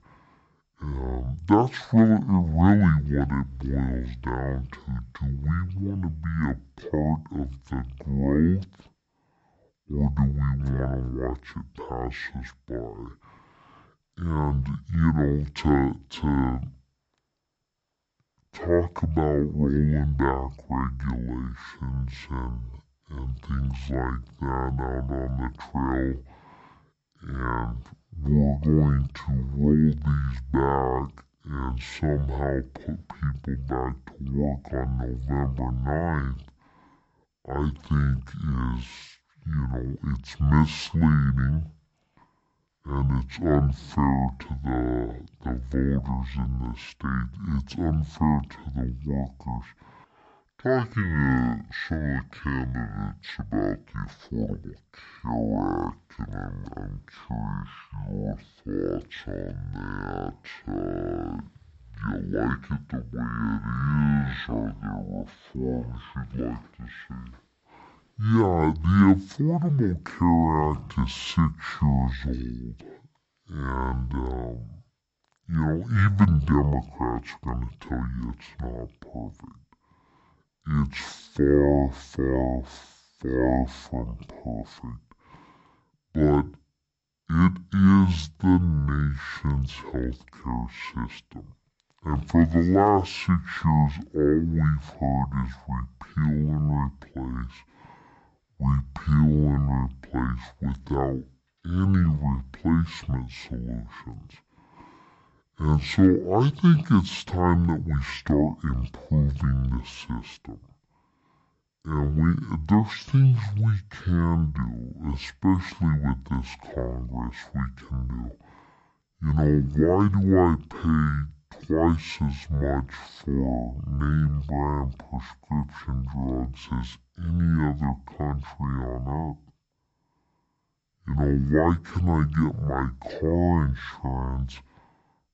um, that's really really what it boils down to. Do we wanna be a part of the growth or do we wanna watch it pass us by? And you know, to to talk about rolling back regulations and, and things like that out on the trail and we're going to roll these back and somehow put people back to work on November 9th, I think is, you know, it's misleading and it's unfair to the the voters in the state. It's unfair to the workers. Talking to some of the candidates about the Affordable Care Act, and I'm, I'm curious your thoughts on that. Uh, you like it the way it is? Are there reforms you'd like to see? Yeah, the Affordable Care Act mm-hmm. is six years old. And, um, you know, even Democrats are going to tell you it's not perfect. It's far, far, far from perfect. But it is the nation's health care system. And for the last six years, all we've heard is repeal and replace, repeal and replace without any replacement solutions. And so I think it's time that we start improving the system. And we, there's things we can do, especially with this Congress, we can do. You know, why do I pay twice as much for name brand prescription drugs as any other country on earth? You know, why can I get my car insurance